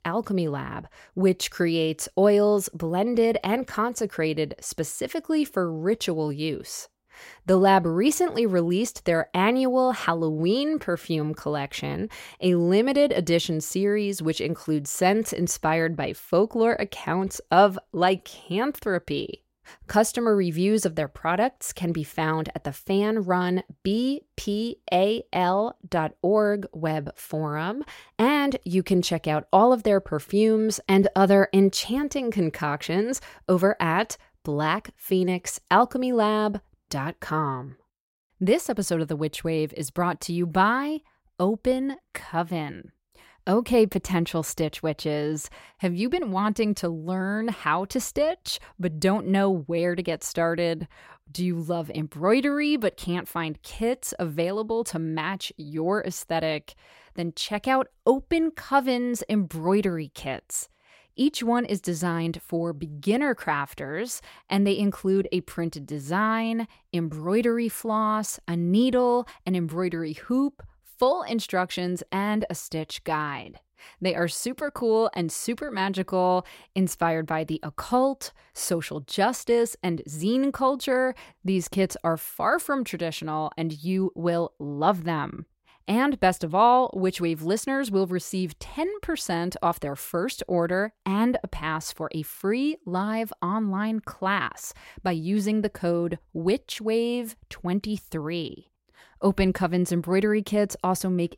Alchemy Lab, which creates oils blended and consecrated specifically for ritual use. The lab recently released their annual Halloween perfume collection, a limited edition series which includes scents inspired by folklore accounts of lycanthropy. Customer reviews of their products can be found at the fanrunbpal.org dot org web forum, and you can check out all of their perfumes and other enchanting concoctions over at Black Phoenix Alchemy Lab. Dot com. This episode of The Witch Wave is brought to you by Open Coven. Okay, potential stitch witches, have you been wanting to learn how to stitch but don't know where to get started? Do you love embroidery but can't find kits available to match your aesthetic? Then check out Open Coven's embroidery kits. Each one is designed for beginner crafters, and they include a printed design, embroidery floss, a needle, an embroidery hoop, full instructions, and a stitch guide. They are super cool and super magical, inspired by the occult, social justice, and zine culture. These kits are far from traditional, and you will love them and best of all witchwave listeners will receive 10% off their first order and a pass for a free live online class by using the code witchwave23 open coven's embroidery kits also make